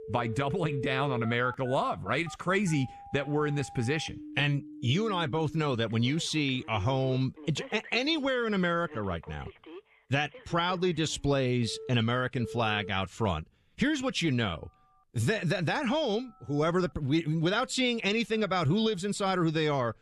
by doubling down on America love, right? It's crazy that we're in this position. And you and I both know that when you see a home anywhere in America right now that proudly displays an American flag out front, here's what you know. That that, that home, whoever the we, without seeing anything about who lives inside or who they are,